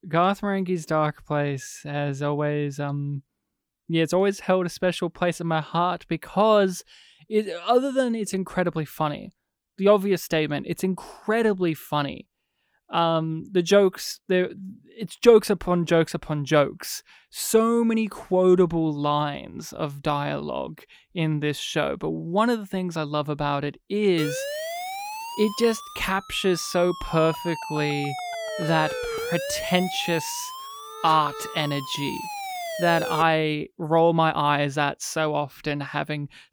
Garth Marenghi's Dark Place has always, um, yeah, it's always held a special place in my heart because it, other than it's incredibly funny, the obvious statement, it's incredibly funny. Um, the jokes, it's jokes upon jokes upon jokes. So many quotable lines of dialogue in this show. But one of the things I love about it is it just captures so perfectly that pretentious art energy. That I roll my eyes at so often, having